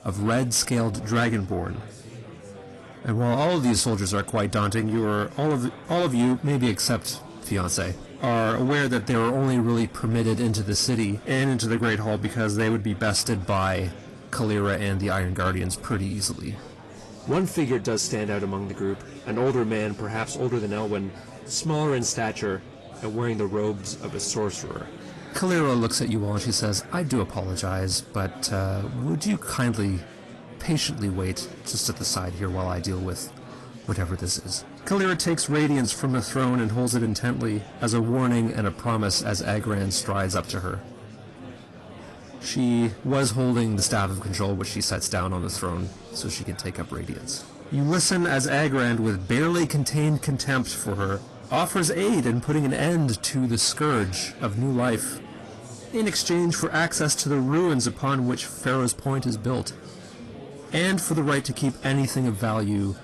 of red scaled dragonborn. And while all of these soldiers are quite daunting, you are all of, all of you, maybe except Fiance. Are aware that they were only really permitted into the city and into the Great Hall because they would be bested by Kalira and the Iron Guardians pretty easily. One figure does stand out among the group an older man, perhaps older than Elwyn, smaller in stature, and wearing the robes of a sorcerer. Kalira looks at you all and she says, I do apologize, but uh, would you kindly patiently wait just at the side here while I deal with whatever this is? Kalira takes Radiance from the throne and holds it intently as a warning and a promise as Agrand strides up to her. She was holding the Staff of Control, which she sets down on the throne so she can take up Radiance. You listen as Agrand, with barely contained contempt for her, offers aid in putting an end to the scourge of new life in exchange for access to the ruins upon which Pharaoh's Point is built and for the right to keep anything of value